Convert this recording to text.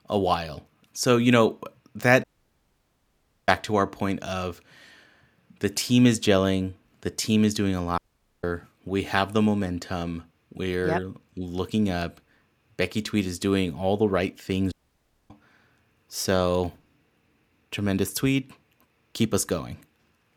a while. So, you know, that back to our point of the team is gelling. The team is doing a lot We have the momentum. We're yep. looking up. Becky Tweed is doing all the right things So tremendous tweet. Keep us going.